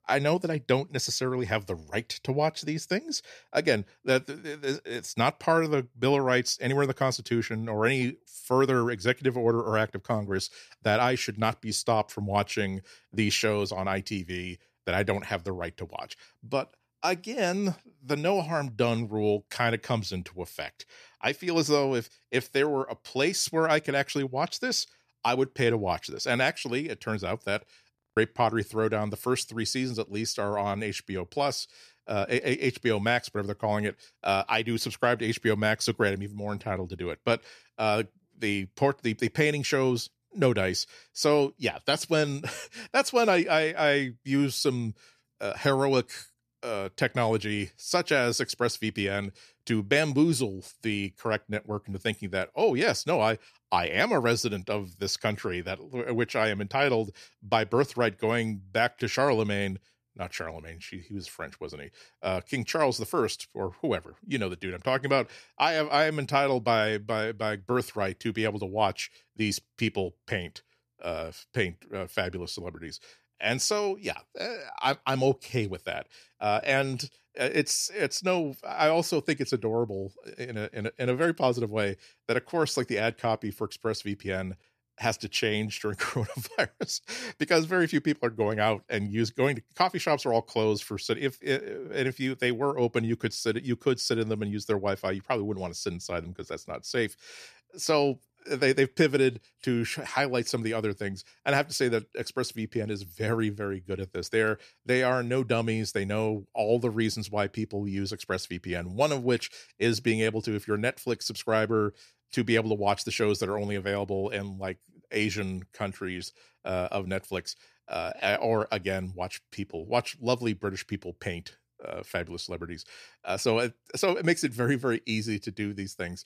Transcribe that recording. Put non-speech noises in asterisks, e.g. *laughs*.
i know that i don't necessarily have the right to watch these things again that it's not part of the bill of rights anywhere in the constitution or any further executive order or act of congress that i should not be stopped from watching these shows on itv that i don't have the right to watch but Again, the no harm done rule kind of comes into effect. I feel as though if if there were a place where I could actually watch this, I would pay to watch this. And actually, it turns out that Great Pottery Throwdown, the first three seasons at least, are on HBO Plus, uh, a- a- HBO Max, whatever they're calling it. Uh, I do subscribe to HBO Max, so great. I'm even more entitled to do it. But uh, the port, the-, the painting shows no dice. So yeah, that's when *laughs* that's when I I, I use some uh, heroic. Uh, technology such as ExpressVPN to bamboozle the correct network into thinking that oh yes no I I am a resident of this country that which I am entitled by birthright going back to Charlemagne not Charlemagne she, he was French wasn't he uh King Charles the first or whoever you know the dude I'm talking about I have I am entitled by by by birthright to be able to watch these people paint uh paint uh, fabulous celebrities. And so, yeah, I'm okay with that. Uh, and it's it's no. I also think it's adorable in a in a, in a very positive way that, of course, like the ad copy for ExpressVPN has to change during coronavirus because very few people are going out and use going to coffee shops are all closed for sit. So if and if, if they were open, you could sit you could sit in them and use their Wi-Fi. You probably wouldn't want to sit inside them because that's not safe. So. They they've pivoted to sh- highlight some of the other things, and I have to say that ExpressVPN is very very good at this. They're they are no dummies. They know all the reasons why people use ExpressVPN. One of which is being able to, if you're a Netflix subscriber, to be able to watch the shows that are only available in like Asian countries uh, of Netflix, uh, or again watch people watch lovely British people paint. Uh, fabulous celebrities, uh, so it, so it makes it very very easy to do these things.